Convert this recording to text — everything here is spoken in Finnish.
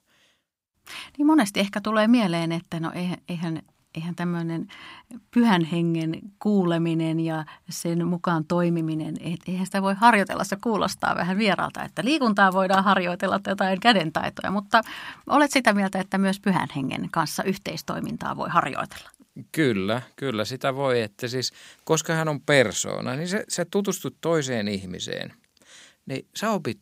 Niin monesti ehkä tulee mieleen, että no eihän eihän tämmöinen pyhän hengen kuuleminen ja sen mukaan toimiminen, et, eihän sitä voi harjoitella, se kuulostaa vähän vieralta, että liikuntaa voidaan harjoitella tai jotain kädentaitoja, mutta olet sitä mieltä, että myös pyhän hengen kanssa yhteistoimintaa voi harjoitella? Kyllä, kyllä sitä voi, että siis koska hän on persoona, niin se, se tutustut toiseen ihmiseen. Niin sä opit